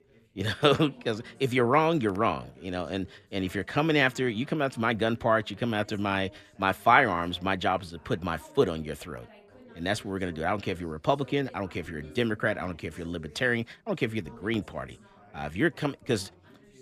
you know because if you're wrong you're wrong you know and, and if you're coming after you come after my gun parts. you come after my my firearms my job is to put my foot on your throat and that's what we're gonna do i don't care if you're republican i don't care if you're a democrat i don't care if you're a libertarian i don't care if you're the green party uh, if you're coming because